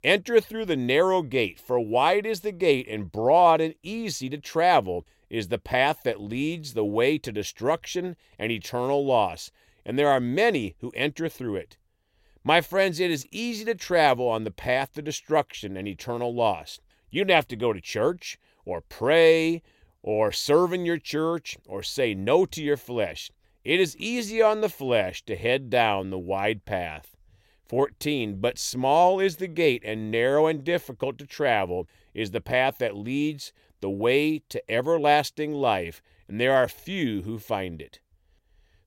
Enter through the narrow gate, for wide is the gate and broad and easy to travel it is the path that leads the way to destruction and eternal loss. And there are many who enter through it. My friends, it is easy to travel on the path to destruction and eternal loss. You don't have to go to church, or pray, or serve in your church, or say no to your flesh. It is easy on the flesh to head down the wide path. 14. But small is the gate, and narrow and difficult to travel is the path that leads the way to everlasting life, and there are few who find it.